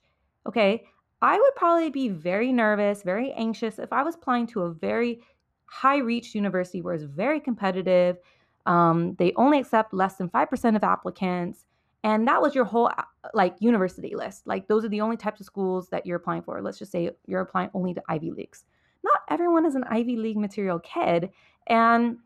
Okay, I would probably be very nervous, very anxious if I was applying to a very High reach university where it's very competitive. Um, they only accept less than 5% of applicants. And that was your whole like university list. Like those are the only types of schools that you're applying for. Let's just say you're applying only to Ivy Leagues. Not everyone is an Ivy League material kid. And